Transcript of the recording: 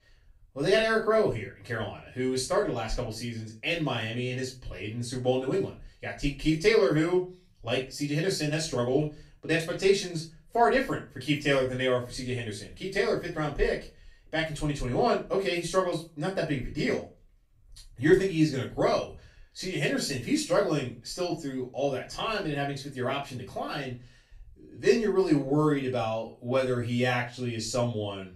well, they got Eric Rowe here in Carolina, who has started the last couple of seasons and Miami, and has played in the Super Bowl in New England. You got T- Keith Taylor, who, like C.J. Henderson, has struggled, but the expectations far different for Keith Taylor than they are for C.J. Henderson. Keith Taylor, fifth round pick back in 2021. Okay, he struggles. Not that big of a deal. You're thinking he's going to grow. C.J. Henderson, if he's struggling still through all that time and having his fifth-year option decline, then you're really worried about whether he actually is someone